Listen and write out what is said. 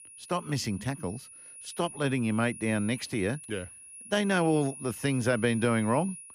stop missing tackles, stop letting your mate down next to you. Yeah, they know all the things they've been doing wrong.